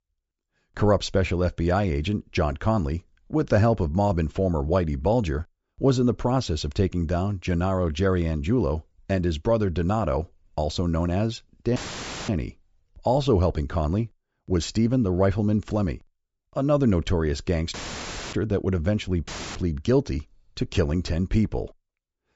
Corrupt special FBI agent John Conley, with the help of mob informer Whitey Bulger, was in the process of taking down Gennaro Jerry Angulo and his brother Donato also known as danny also helping conley was stephen the rifleman flemmy another notorious gangster that would eventually plead guilty to killing ten people